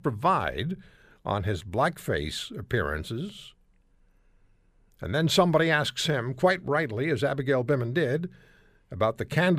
provide on his blackface appearances. and then somebody asks him quite rightly as abigail biman did about the